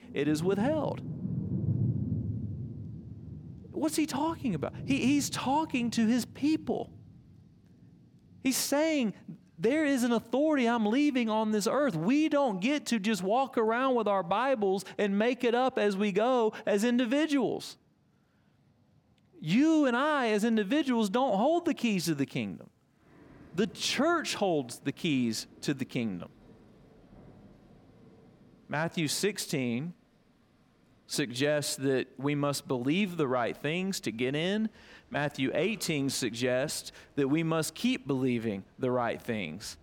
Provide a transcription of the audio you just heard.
it is withheld. What's he talking about? He, he's talking to his people. He's saying, there is an authority I'm leaving on this earth. We don't get to just walk around with our Bibles and make it up as we go as individuals. You and I, as individuals, don't hold the keys to the kingdom, the church holds the keys to the kingdom. Matthew 16. Suggests that we must believe the right things to get in. Matthew 18 suggests that we must keep believing the right things